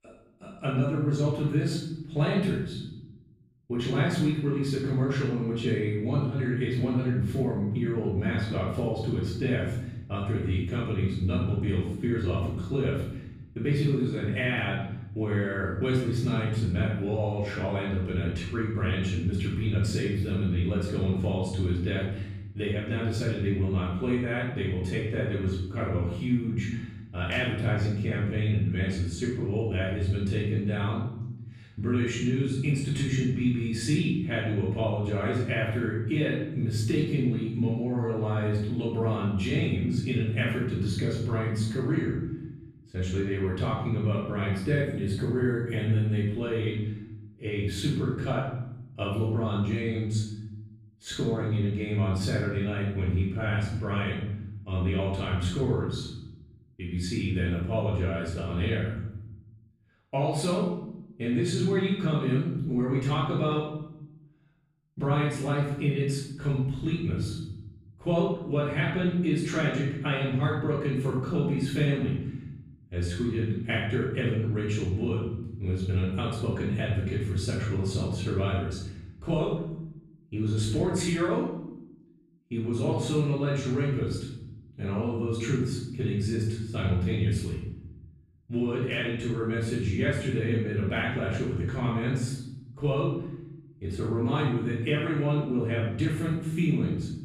another result of this planters which last week released a commercial in which a 100 it's 104 year old mascot falls to its death after the company's nutmobile fears off a cliff and basically is an ad where Wesley Snipes and Matt Walsh all end up in a tree branch, and Mr. Peanut saves them and he lets go and falls to his death. They have now decided they will not play that. They will take that. There was kind of a huge uh, advertising campaign in advance of the Super Bowl that has been taken down. British news institution BBC had to apologize after it mistakenly memorialized LeBron James in an effort to discuss Bryant's career. Essentially, they were talking about Bryant's death and his career, and then they played a super cut of LeBron James scoring in a game on Saturday night when he passed Bryant on the all time scores. BBC then apologized on air. Also, and this is where you come in, where we talk about Bryant's life in its completeness. Quote What happened is tragic. I am heartbroken for Kobe's family as tweeted actor Evan Rachel Wood who has been an outspoken advocate for sexual assault survivors quote he was a sports hero he was also an alleged rapist and all of those truths can exist simultaneously wood added to her message yesterday amid a backlash over the comments quote it's a reminder that everyone will have different feelings